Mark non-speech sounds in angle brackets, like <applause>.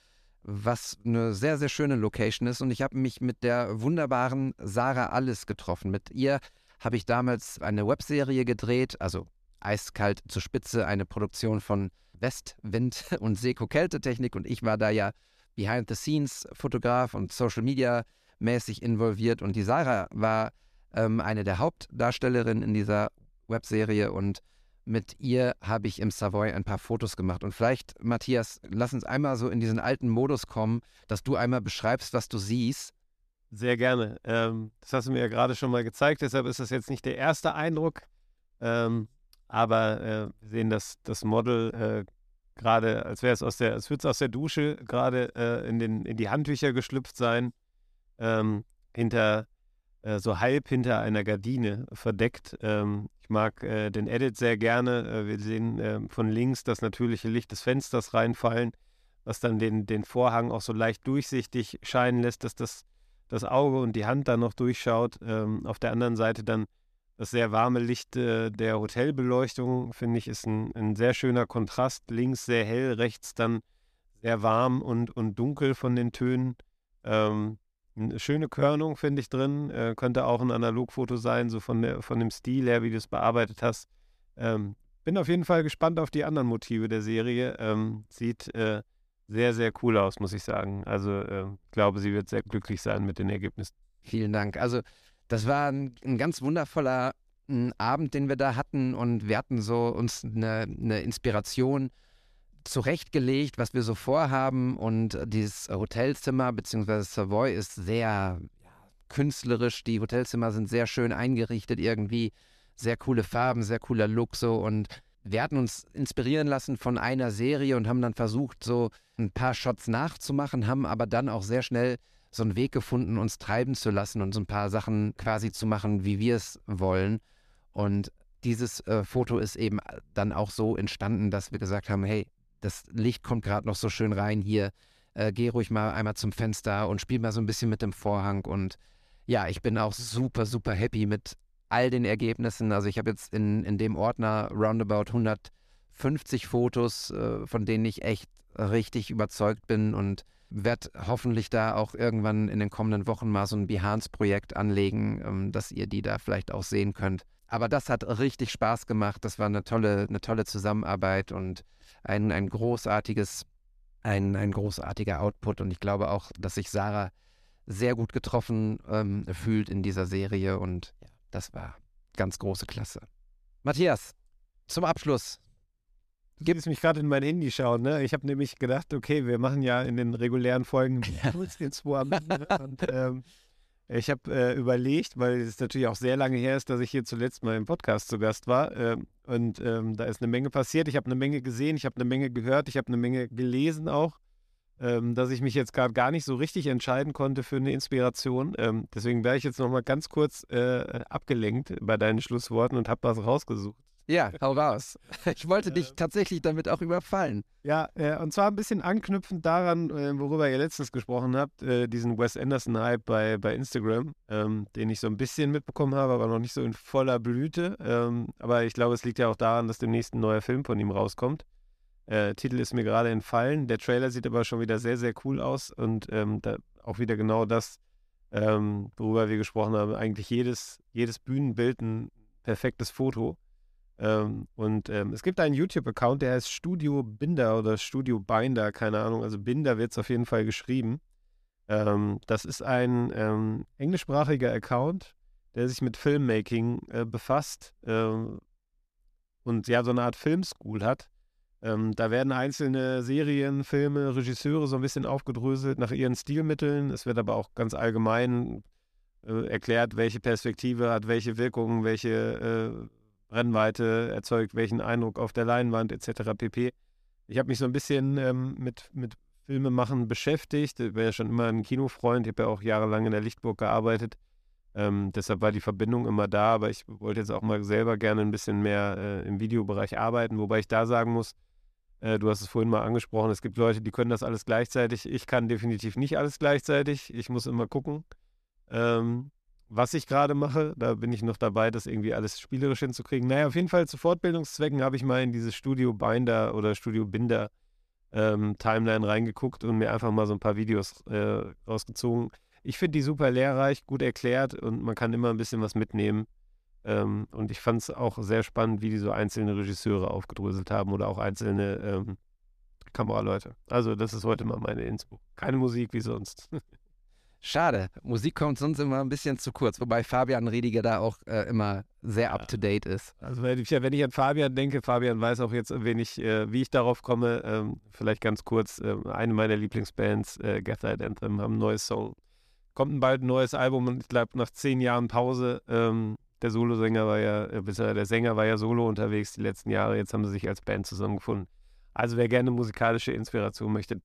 was eine sehr sehr schöne Location ist und ich habe mich mit der wunderbaren Sarah Alles getroffen, mit ihr habe ich damals eine Webserie gedreht, also eiskalt zur Spitze, eine Produktion von Westwind und Seeko-Kältetechnik. Und ich war da ja Behind-the-Scenes-Fotograf und Social-Media-mäßig involviert. Und die Sarah war ähm, eine der Hauptdarstellerinnen in dieser Webserie und mit ihr habe ich im Savoy ein paar Fotos gemacht. Und vielleicht, Matthias, lass uns einmal so in diesen alten Modus kommen, dass du einmal beschreibst, was du siehst, sehr gerne. Ähm, das hast du mir ja gerade schon mal gezeigt, deshalb ist das jetzt nicht der erste Eindruck, ähm, aber äh, wir sehen, dass das Model äh, gerade, als wäre es aus der, wird aus der Dusche gerade äh, in, in die Handtücher geschlüpft sein, ähm, hinter äh, so halb hinter einer Gardine verdeckt. Ähm, ich mag äh, den Edit sehr gerne. Äh, wir sehen äh, von links das natürliche Licht des Fensters reinfallen, was dann den, den Vorhang auch so leicht durchsichtig scheinen lässt, dass das das Auge und die Hand da noch durchschaut. Ähm, auf der anderen Seite dann das sehr warme Licht äh, der Hotelbeleuchtung. Finde ich, ist ein, ein sehr schöner Kontrast. Links sehr hell, rechts dann sehr warm und, und dunkel von den Tönen. Ähm, eine schöne Körnung, finde ich, drin. Äh, könnte auch ein Analogfoto sein, so von der von dem Stil her, wie du es bearbeitet hast. Ähm, bin auf jeden Fall gespannt auf die anderen Motive der Serie. Ähm, sieht äh, sehr, sehr cool aus, muss ich sagen. Also ich äh, glaube, sie wird sehr glücklich sein mit den Ergebnissen. Vielen Dank. Also das war ein, ein ganz wundervoller ein Abend, den wir da hatten und wir hatten so uns eine, eine Inspiration zurechtgelegt, was wir so vorhaben und dieses Hotelzimmer, beziehungsweise Savoy ist sehr ja, künstlerisch. Die Hotelzimmer sind sehr schön eingerichtet irgendwie, sehr coole Farben, sehr cooler Look so. und wir hatten uns inspirieren lassen von einer Serie und haben dann versucht, so ein paar Shots nachzumachen, haben aber dann auch sehr schnell so einen Weg gefunden, uns treiben zu lassen und so ein paar Sachen quasi zu machen, wie wir es wollen. Und dieses äh, Foto ist eben dann auch so entstanden, dass wir gesagt haben: hey, das Licht kommt gerade noch so schön rein hier, äh, geh ruhig mal einmal zum Fenster und spiel mal so ein bisschen mit dem Vorhang. Und ja, ich bin auch super, super happy mit all den Ergebnissen. Also ich habe jetzt in in dem Ordner roundabout 150 Fotos, äh, von denen ich echt richtig überzeugt bin und werde hoffentlich da auch irgendwann in den kommenden Wochen mal so ein behance projekt anlegen, ähm, dass ihr die da vielleicht auch sehen könnt. Aber das hat richtig Spaß gemacht. Das war eine tolle, eine tolle Zusammenarbeit und ein, ein großartiges, ein, ein großartiger Output. Und ich glaube auch, dass sich Sarah sehr gut getroffen ähm, fühlt in dieser Serie und ja. Das war ganz große Klasse, Matthias. Zum Abschluss. Gebe es mich gerade in mein Handy schauen. Ne? Ich habe nämlich gedacht, okay, wir machen ja in den regulären Folgen. Kurz <laughs> und, ähm, ich habe äh, überlegt, weil es natürlich auch sehr lange her ist, dass ich hier zuletzt mal im Podcast zu Gast war. Ähm, und ähm, da ist eine Menge passiert. Ich habe eine Menge gesehen. Ich habe eine Menge gehört. Ich habe eine Menge gelesen auch. Dass ich mich jetzt gerade gar nicht so richtig entscheiden konnte für eine Inspiration. Deswegen wäre ich jetzt nochmal ganz kurz äh, abgelenkt bei deinen Schlussworten und habe was rausgesucht. Ja, hau raus. Ich wollte äh, dich tatsächlich damit auch überfallen. Ja, und zwar ein bisschen anknüpfend daran, worüber ihr letztes gesprochen habt: diesen Wes Anderson-Hype bei, bei Instagram, den ich so ein bisschen mitbekommen habe, aber noch nicht so in voller Blüte. Aber ich glaube, es liegt ja auch daran, dass demnächst ein neuer Film von ihm rauskommt. Titel ist mir gerade entfallen. Der Trailer sieht aber schon wieder sehr, sehr cool aus. Und ähm, da auch wieder genau das, ähm, worüber wir gesprochen haben. Eigentlich jedes, jedes Bühnenbild ein perfektes Foto. Ähm, und ähm, es gibt einen YouTube-Account, der heißt Studio Binder oder Studio Binder, keine Ahnung. Also Binder wird es auf jeden Fall geschrieben. Ähm, das ist ein ähm, englischsprachiger Account, der sich mit Filmmaking äh, befasst ähm, und ja so eine Art Filmschool hat. Ähm, da werden einzelne Serien, Filme, Regisseure so ein bisschen aufgedröselt nach ihren Stilmitteln. Es wird aber auch ganz allgemein äh, erklärt, welche Perspektive hat welche Wirkung, welche äh, Rennweite erzeugt, welchen Eindruck auf der Leinwand etc. pp. Ich habe mich so ein bisschen ähm, mit, mit Filmemachen beschäftigt. Ich war ja schon immer ein Kinofreund, ich habe ja auch jahrelang in der Lichtburg gearbeitet. Ähm, deshalb war die Verbindung immer da, aber ich wollte jetzt auch mal selber gerne ein bisschen mehr äh, im Videobereich arbeiten. Wobei ich da sagen muss, Du hast es vorhin mal angesprochen. Es gibt Leute, die können das alles gleichzeitig. Ich kann definitiv nicht alles gleichzeitig. Ich muss immer gucken, ähm, was ich gerade mache. Da bin ich noch dabei, das irgendwie alles spielerisch hinzukriegen. Naja, auf jeden Fall zu Fortbildungszwecken habe ich mal in dieses Studio Binder oder Studio Binder ähm, Timeline reingeguckt und mir einfach mal so ein paar Videos äh, rausgezogen. Ich finde die super lehrreich, gut erklärt und man kann immer ein bisschen was mitnehmen. Ähm, und ich fand es auch sehr spannend, wie die so einzelne Regisseure aufgedröselt haben oder auch einzelne ähm, Kameraleute. Also das ist heute mal meine Innsbruck. Keine Musik wie sonst. <laughs> Schade, Musik kommt sonst immer ein bisschen zu kurz, wobei Fabian Rediger da auch äh, immer sehr ja. up-to-date ist. Also wenn ich, ja, wenn ich an Fabian denke, Fabian weiß auch jetzt ein wenig, äh, wie ich darauf komme, ähm, vielleicht ganz kurz, äh, eine meiner Lieblingsbands, äh, Gethard Anthem, haben ein neues Song, kommt ein bald ein neues Album und bleibt nach zehn Jahren Pause, ähm, der Solosänger war ja äh, der Sänger war ja solo unterwegs die letzten Jahre jetzt haben sie sich als Band zusammengefunden. Also wer gerne musikalische Inspiration möchte,